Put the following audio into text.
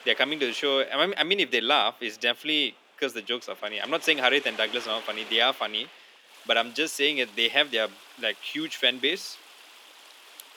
coming to the show. I mean, I mean if they laugh, it's definitely because the jokes are funny. I'm not saying Harith and Douglas are not funny, they are funny, but I'm just saying that they have their like huge fan base.